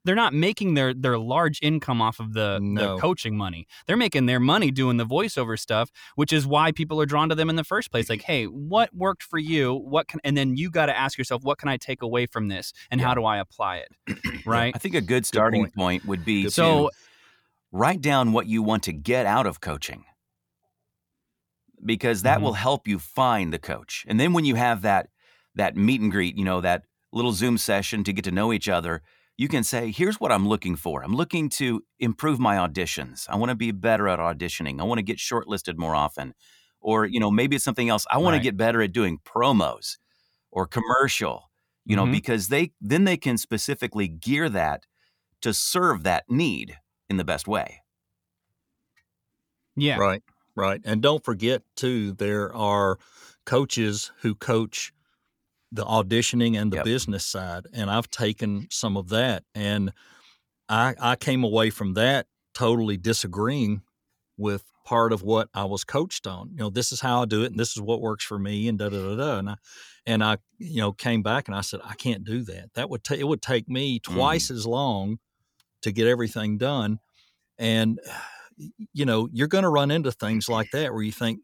They're not making their, their large income off of the no. coaching money. They're making their money doing the voiceover stuff, which is why people are drawn to them in the first place. Like, Hey, what worked for you? What can, and then you got to ask yourself, what can I take away from this? And yeah. how do I apply it? right. I think a good starting good point. point would be, point. To so write down what you want to get out of coaching because that mm-hmm. will help you find the coach. And then when you have that, that meet and greet, you know, that little Zoom session to get to know each other, you can say, here's what I'm looking for. I'm looking to improve my auditions. I want to be better at auditioning. I want to get shortlisted more often. Or, you know, maybe it's something else. I want right. to get better at doing promos or commercial, you mm-hmm. know, because they then they can specifically gear that to serve that need in the best way. Yeah. Right. Right. And don't forget, too, there are coaches who coach. The auditioning and the yep. business side, and I've taken some of that, and I I came away from that totally disagreeing with part of what I was coached on. You know, this is how I do it, and this is what works for me, and da da da da. And I, and I you know came back and I said I can't do that. That would t- it would take me twice mm-hmm. as long to get everything done, and you know you're going to run into things like that where you think